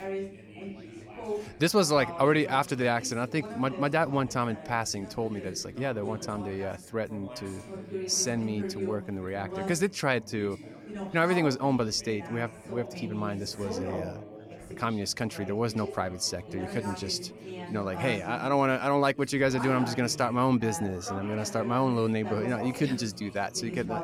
This was like already after the accident. I think my my dad one time in passing told me that it's like yeah, that one time they uh, threatened to send me to work in the reactor because they tried to. You know, everything was owned by the state. We have we have to keep in mind this was a, uh, a communist country. There was no private sector. You couldn't just. You know, like, hey, I, I don't want to, I don't like what you guys are doing. I'm just going to start my own business and I'm going to start my own little neighborhood. You know, you couldn't yeah. just do that. So you uh,